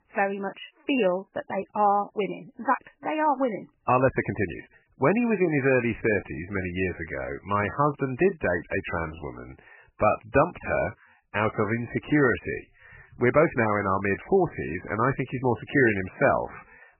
very much feel that they are women, in fact, they are women. Our letter continues when he was in his early thirties many years ago. My husband did date a trans woman but dumped her out of insecurity. We're both now in our mid 40s, and I think he's more secure in himself.